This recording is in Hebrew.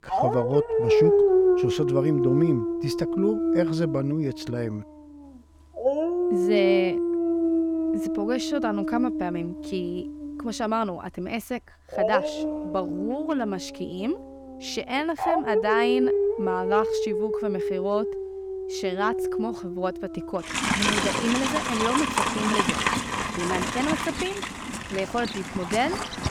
חברות בשוק שעושות דברים דומים, תסתכלו איך זה בנוי אצלהם. זה, זה פוגש אותנו כמה פעמים, כי כמו שאמרנו, אתם עסק חדש. ברור למשקיעים שאין לכם עדיין מערך שיווק ומכירות שרץ כמו חברות ותיקות. הם מודעים לזה, הם לא מצפים לזה. למה הם כן מצפים? ליכולת להתמודד